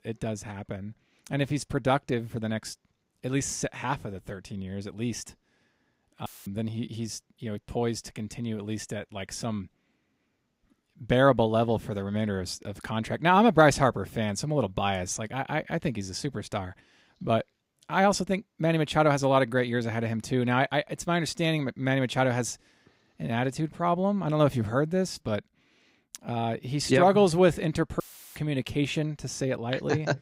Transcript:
it does happen and if he's productive for the next at least half of the 13 years at least um, then he, he's you know poised to continue at least at like some bearable level for the remainder of, of contract now i'm a bryce harper fan so i'm a little biased like I, I think he's a superstar but i also think manny machado has a lot of great years ahead of him too now i, I it's my understanding that manny machado has an attitude problem. I don't know if you've heard this, but uh, he struggles yep. with interpersonal communication, to say it lightly.